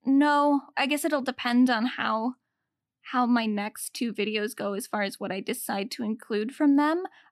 know i guess it'll depend on how how my next two videos go as far as what i decide to include from them